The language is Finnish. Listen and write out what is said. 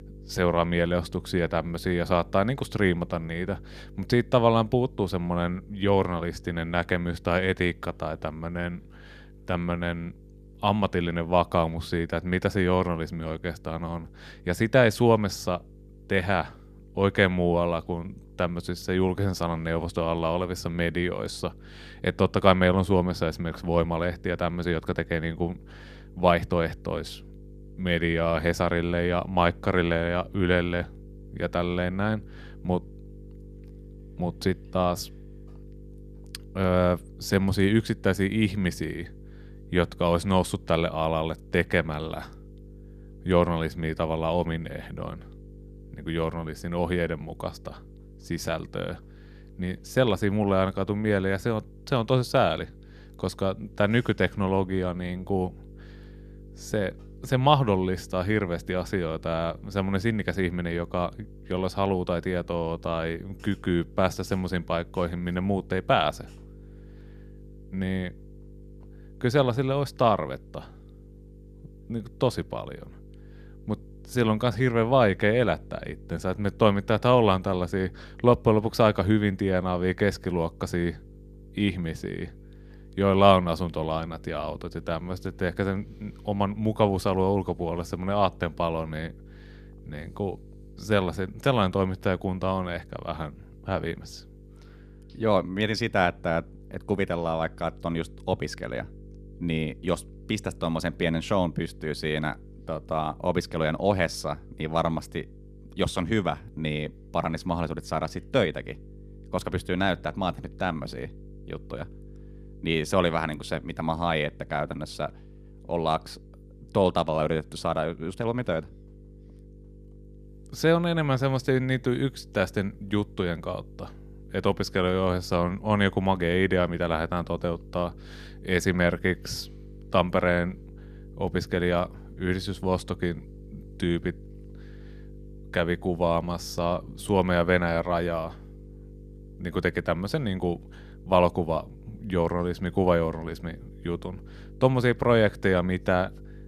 seuraa mieliostuksia ja tämmöisiä ja saattaa niinku striimata niitä. Mutta siitä tavallaan puuttuu semmonen journalistinen näkemys tai etiikka tai tämmöinen tämmönen ammatillinen vakaumus siitä, että mitä se journalismi oikeastaan on. Ja sitä ei Suomessa tehdä oikein muualla kuin tämmöisissä julkisen sanan neuvoston alla olevissa medioissa. Että totta kai meillä on Suomessa esimerkiksi voimalehtiä tämmöisiä, jotka tekee niin vaihtoehtois mediaa Hesarille ja Maikkarille ja Ylelle ja tälleen näin, mutta mut sitten taas sellaisia semmoisia yksittäisiä ihmisiä, jotka olisi noussut tälle alalle tekemällä journalismia tavalla omin ehdoin, niin journalistin ohjeiden mukaista sisältöä, niin sellaisia mulle ei ainakaan tuu mieleen, ja se on, se on, tosi sääli, koska tämä nykyteknologia, niin kuin se, se mahdollistaa hirveästi asioita, ja sellainen sinnikäs ihminen, joka jolla olisi haluaa tai tietoa tai kyky päästä semmoisiin paikkoihin, minne muut ei pääse, niin kyllä sellaisille olisi tarvetta niin tosi paljon silloin on myös hirveän vaikea elättää itsensä. että me toimittajat ollaan tällaisia loppujen lopuksi aika hyvin tienaavia keskiluokkaisia ihmisiä, joilla on asuntolainat ja autot ja tämmöistä. että ehkä sen oman mukavuusalueen ulkopuolella semmoinen aatteen niin, niin kuin sellainen toimittajakunta on ehkä vähän hävinnässä. Joo, mietin sitä, että, että kuvitellaan vaikka, että on just opiskelija, niin jos pistäisi tuommoisen pienen shown pystyy siinä, Tota, opiskelujen ohessa, niin varmasti, jos on hyvä, niin parannis mahdollisuudet saada sit töitäkin, koska pystyy näyttää, että mä oon tämmöisiä juttuja. Niin se oli vähän niin kuin se, mitä mä hain, että käytännössä ollaanko tuolla tavalla yritetty saada just ilmi töitä. Se on enemmän semmoista niitä yksittäisten juttujen kautta. Opiskeluohessa opiskelujen ohessa on, on, joku magia idea, mitä lähdetään toteuttaa. Esimerkiksi Tampereen opiskelija yhdistysvostokin tyypit kävi kuvaamassa Suomea ja Venäjän rajaa. Niin teki tämmöisen niin kuin valokuvajournalismi, kuvajournalismi jutun. Tuommoisia projekteja, mitä